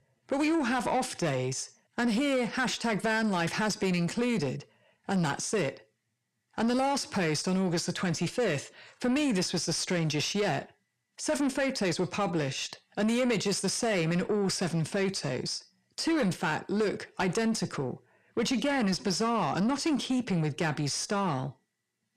but we all have off days and here hashtag vanlife has been included and that's it and the last post on august the 25th for me this was the strangest yet seven photos were published and the image is the same in all seven photos two in fact look identical which again is bizarre and not in keeping with Gabby's style.